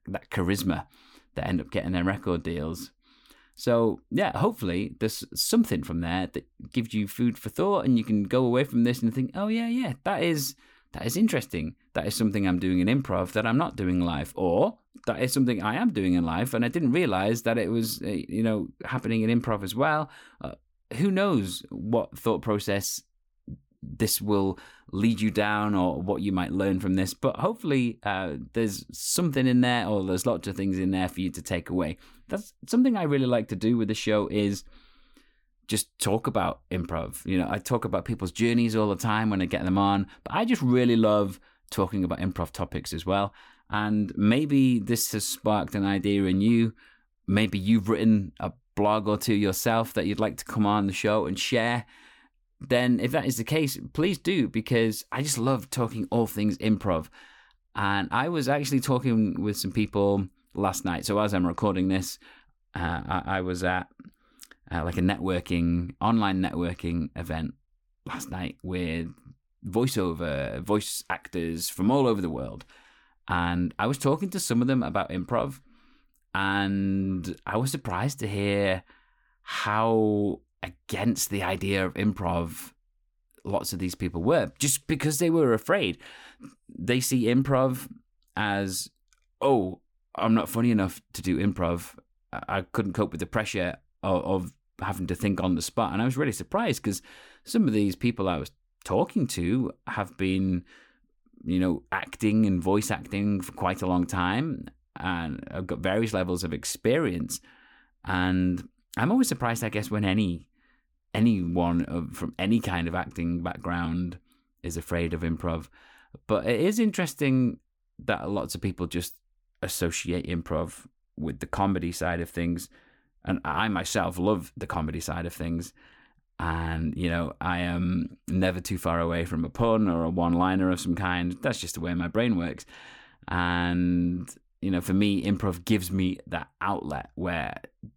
that charisma that end up getting their record deals. So, yeah, hopefully there's something from there that gives you food for thought and you can go away from this and think, oh, yeah, yeah, that is that is interesting that is something i'm doing in improv that i'm not doing live or that is something i am doing in life and i didn't realize that it was you know happening in improv as well uh, who knows what thought process this will lead you down or what you might learn from this but hopefully uh, there's something in there or there's lots of things in there for you to take away that's something i really like to do with the show is just talk about improv. You know, I talk about people's journeys all the time when I get them on, but I just really love talking about improv topics as well. And maybe this has sparked an idea in you. Maybe you've written a blog or two yourself that you'd like to come on the show and share. Then, if that is the case, please do, because I just love talking all things improv. And I was actually talking with some people last night. So, as I'm recording this, uh, I-, I was at uh, like a networking online networking event last night with voiceover voice actors from all over the world, and I was talking to some of them about improv, and I was surprised to hear how against the idea of improv lots of these people were just because they were afraid. They see improv as oh I'm not funny enough to do improv. I, I couldn't cope with the pressure. Of having to think on the spot, and I was really surprised because some of these people I was talking to have been you know acting and voice acting for quite a long time and have got various levels of experience. And I'm always surprised, I guess when any anyone of, from any kind of acting background is afraid of improv. But it is interesting that lots of people just associate improv with the comedy side of things and i myself love the comedy side of things and you know i am never too far away from a pun or a one liner of some kind that's just the way my brain works and you know for me improv gives me that outlet where